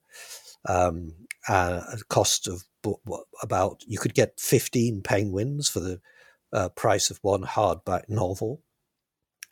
Um, at a cost of about, you could get 15 penguins for the. Uh, price of one hardback novel.